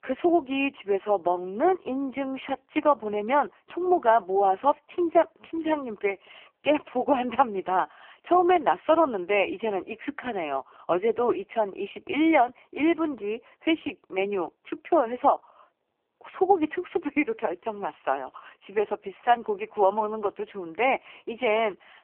그 소고기 집에서 먹는 인증샷 찍어 보내면 총무가 모아서 팀자, 팀장님께 보고한답니다. 처음엔 낯설었는데 이제는 익숙하네요. 어제도 2021년 1분기 회식 메뉴 투표해서 소고기 특수부위로 결정났어요. 집에서 비싼 고기 구워 먹는 것도 좋은데 이젠